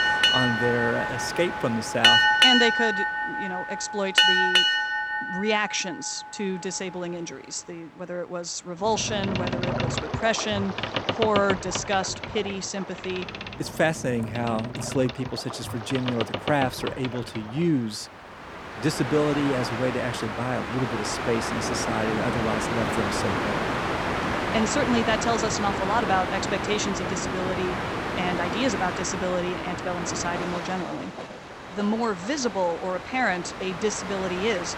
on their escape from the south. And they could, you know, exploit the reactions to disabling injuries, the whether it was revulsion, whether it was repression, horror, disgust, pity, sympathy. It's fascinating how enslaved people such as Virginia or the Crafts are able to use Disability as a way to actually buy a little bit of space in a society that otherwise left them so little. And certainly that tells us an awful lot about expectations of disability and ideas about disability in antebellum society more generally. The more visible or apparent a disability is,